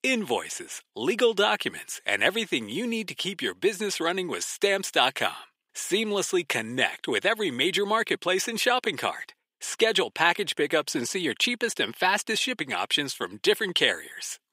invoices, legal documents, and everything you need to keep your business running with Stamps.com seamlessly connect with every major marketplace and shopping cart. Schedule package pickups and see your cheapest and fastest shipping options from different carriers